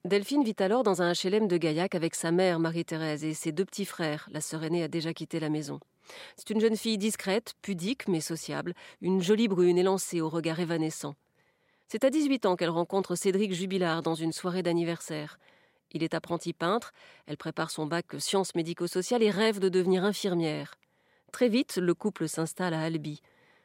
Delphine vit alors dans un HLM de Gaillac avec sa mère, Marie-Thérèse, et ses deux petits frères. La sœur aînée a déjà quitté la maison. C'est une jeune fille discrète, pudique, mais sociable. Une jolie brune est lancée au regard évanescent. C'est à 18 ans qu'elle rencontre Cédric Jubilard dans une soirée d'anniversaire. Il est apprenti peintre, elle prépare son bac de sciences médico-sociales et rêve de devenir infirmière. Très vite, le couple s'installe à Albi.